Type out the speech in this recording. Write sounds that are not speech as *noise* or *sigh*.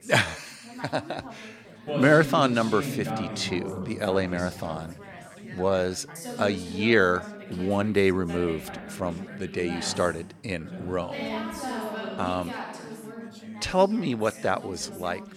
*laughs* marathon number 52, the LA Marathon, was a year, one day removed from the day you started in Rome. Um, tell me what that was like